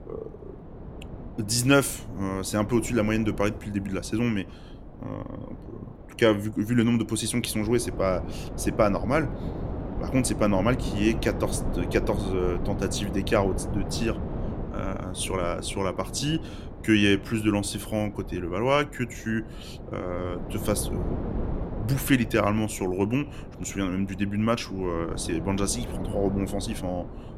euh, 19, euh, c'est un peu au-dessus de la moyenne de Paris depuis le début de la saison, mais euh, on peut, en tout cas, vu, vu le nombre de possessions qui sont jouées, ce n'est pas, c'est pas anormal. Par contre, c'est pas normal qu'il y ait 14, 14 tentatives d'écart de tir euh, sur, la, sur la partie qu'il y ait plus de lancers francs côté Levallois, que tu euh, te fasses euh, bouffer littéralement sur le rebond. Je me souviens même du début de match où euh, c'est Banjassi qui prend trois rebonds offensifs en,